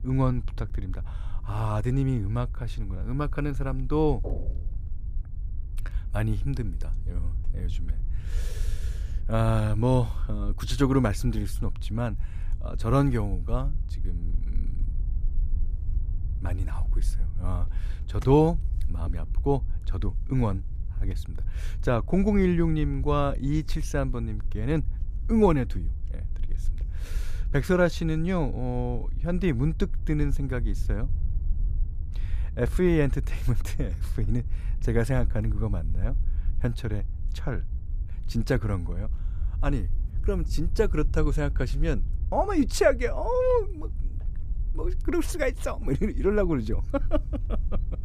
응원 부탁드립니다. 아 아드님이 음악하시는구나. 음악하는 사람도 많이 힘듭니다. 요즘에아뭐 구체적으로 말씀드릴 수는 없지만 아, 저런 경우가 지금 많이 나오고 있어요. 아, 저도 마음이 아프고 저도 응원. 하겠습니다. 자, 0016님과 273번님께는 응원의 두유 네, 드리겠습니다. 백설아 씨는요, 어, 현디 문득 드는 생각이 있어요. FA FE 엔터테인먼트의 F는 제가 생각하는 그거 맞나요? 현철의 철, 진짜 그런 거예요? 아니, 그럼 진짜 그렇다고 생각하시면 어머 유치하게 어뭐그럴 뭐 수가 있어, 뭐 이러려고 그러죠.